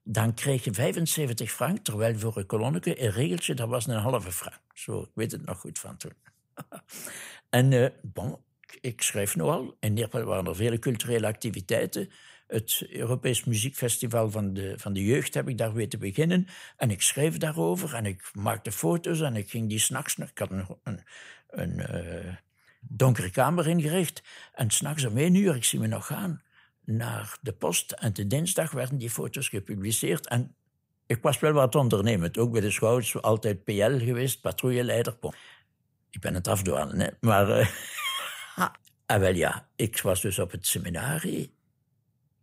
dan kreeg je 75 frank, terwijl voor een kolonneke een regeltje, dat was een halve frank. Zo, ik weet het nog goed van toen. en, euh, bon, ik schreef nu al. In Nederland waren er vele culturele activiteiten. Het Europees Muziekfestival van de, van de Jeugd heb ik daar weten beginnen. En ik schreef daarover. En ik maakte foto's. En ik ging die s'nachts nog... Ik had een, een, een uh, donkere kamer ingericht. En s'nachts om één uur, ik zie me nog gaan, naar de Post. En te dinsdag werden die foto's gepubliceerd. En ik was wel wat ondernemend. Ook bij de schouders, altijd PL geweest, patrouille leider. Bon. Ik ben het afdwalen, nee, maar. Uh, ah, wel ja. Ik was dus op het seminarie.